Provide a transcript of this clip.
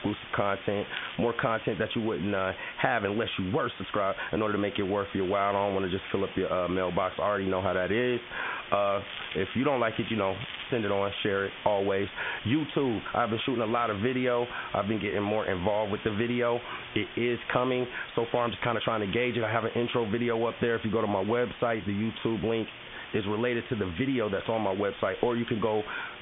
content more content that you wouldn't uh, have unless you were subscribed in order to make it worth your while i don't want to just fill up your uh mailbox i already know how that is uh if you don't like it you know Send it on, share it always. YouTube. I've been shooting a lot of video. I've been getting more involved with the video. It is coming. So far, I'm just kind of trying to gauge it. I have an intro video up there. If you go to my website, the YouTube link is related to the video that's on my website. Or you can go,